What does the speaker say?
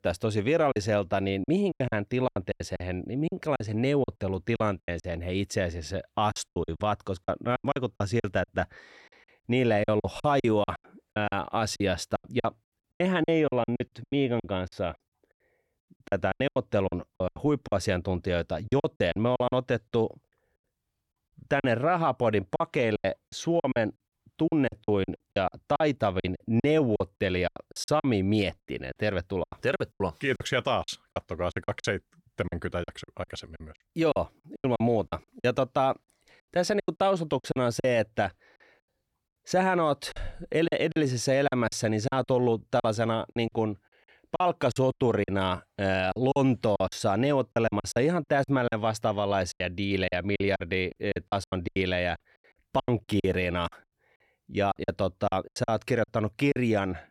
tosi viralliselta, niin mihinkähän tilanteeseen, niin minkälaisen neuvottelutilanteeseen he itse asiassa astuivat, koska vaikuttaa siltä, että niillä ei ollut hajua asiasta. Ja mehän ei olla nyt Miikan kanssa tätä neuvottelun huippuasiantuntijoita, joten me ollaan otettu tänne Rahapodin pakeille Suomen tunnetuin ja taitavin neuvottelija Sami Miettinen. Tervetuloa. Tervetuloa. Kiitoksia taas. Katsokaa se 270 jakso aikaisemmin myös. Joo, ilman muuta. Ja tota, tässä niinku on se, että sähän oot edellisessä elämässä, niin sä oot ollut tällaisena niin palkkasoturina Lontoossa neuvottelemassa ihan täsmälleen vastaavanlaisia diilejä, miljarditason diilejä pankkiirina ja, ja tota, sä oot kirjoittanut kirjan